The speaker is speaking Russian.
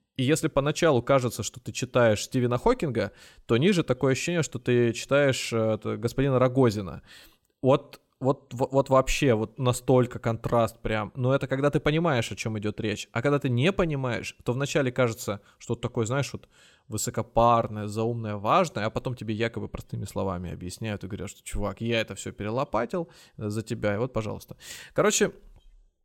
И если поначалу кажется, что ты читаешь Стивена Хокинга, то ниже такое ощущение, что ты читаешь э, господина Рогозина. Вот вот, вот, вот, вообще вот настолько контраст прям. Но это когда ты понимаешь, о чем идет речь. А когда ты не понимаешь, то вначале кажется, что вот такое, знаешь, вот высокопарное, заумное, важное, а потом тебе якобы простыми словами объясняют и говорят, что чувак, я это все перелопатил за тебя. И вот, пожалуйста. Короче,